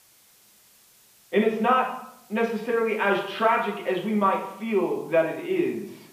and it's not. Necessarily as tragic as we might feel that it is.